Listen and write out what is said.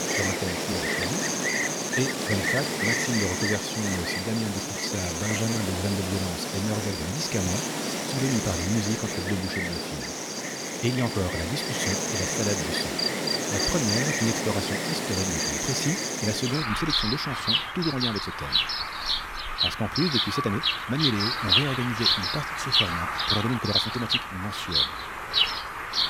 sur un thème qui elle a choisi. Et Fun Fact, Maxime de Recoversion mais aussi Damien ça, Benjamin de Graines de Violence et Murdoch de Médis à moi sont venus parler musique entre deux bouchées de muffins. Et il y a encore la discussion et la salade de sons. La première est une exploration historique d'un thème précis, et la seconde une sélection de chansons toujours en lien avec ce thème. Parce qu'en plus, depuis cette année, Manu et Léo ont réorganisé une partie de ces formats pour leur donner une coloration thématique mensuelle.